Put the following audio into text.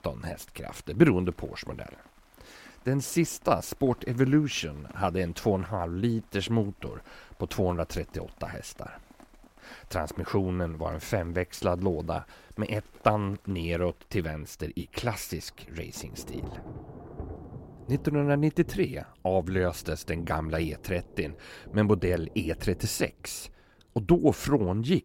hästkrafter beroende på årsmodell. Den sista Sport Evolution hade en 2,5 liters motor på 238 hästar. Transmissionen var en femväxlad låda med ettan neråt till vänster i klassisk racingstil. 1993 avlöstes den gamla E30 med modell E36 och då